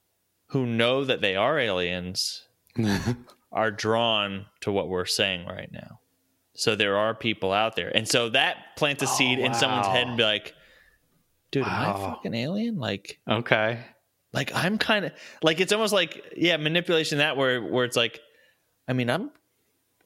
who know that they are aliens are drawn to what we're saying right now so there are people out there and so that plants a seed oh, wow. in someone's head and be like dude wow. am i a fucking alien like okay Like I'm kind of like it's almost like yeah manipulation that where where it's like I mean I'm